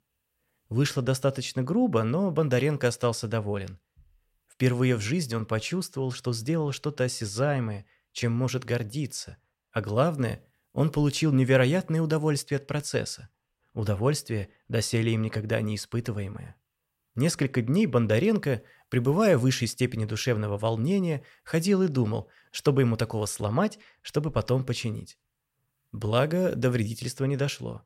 Вышло достаточно грубо, но Бондаренко остался доволен, Впервые в жизни он почувствовал, что сделал что-то осязаемое, чем может гордиться. А главное, он получил невероятное удовольствие от процесса. Удовольствие, доселе им никогда не испытываемое. Несколько дней Бондаренко, пребывая в высшей степени душевного волнения, ходил и думал, чтобы ему такого сломать, чтобы потом починить. Благо, до вредительства не дошло.